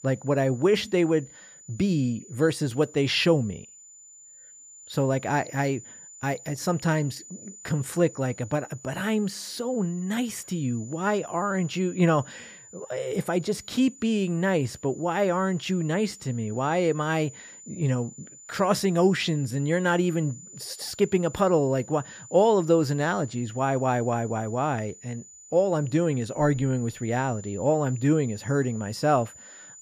like what i wish they would be versus what they show me so like i i i, I sometimes conflict like but but i'm so nice to you why aren't you you know if I just keep being nice, but why aren't you nice to me? Why am I, you know, crossing oceans and you're not even skipping a puddle? Like why all of those analogies, why, why, why, why, why? And all I'm doing is arguing with reality. All I'm doing is hurting myself.